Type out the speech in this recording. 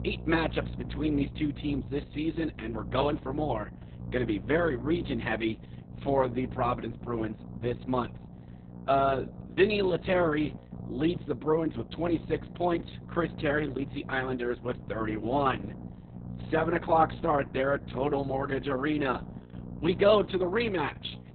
eight matchups between these two teams this season, and we're going for more going to be very region heavy for the providence bruins this month uh, vinny letary leads the bruins with 26 points chris terry leads the islanders with 31 seven o'clock start they're a total mortgage arena we go to the rematch